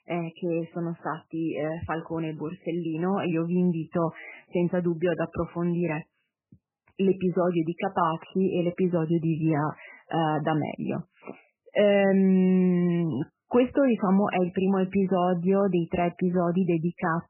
eh, che sono stati eh, Falcone e Borsellino e io vi invito senza dubbio ad approfondire l'episodio di Capaci e l'episodio di Via eh, da Meglio. Ehm, questo diciamo, è il primo episodio dei tre episodi